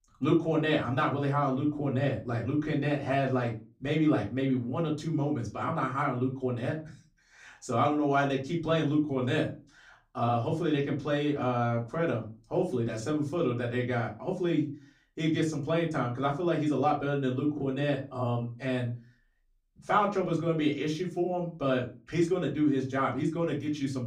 luke cornett i'm not really hiring luke cornett like luke cornett had like maybe like maybe one or two moments but i'm not hiring luke cornett so i don't know why they keep playing luke cornett uh, hopefully they can play Creta. Uh, hopefully that seven footer that they got hopefully he'll get some playing time because i feel like he's a lot better than luke cornett um, and Foul trope is going to be an issue for him, but he's going to do his job. He's going to get you some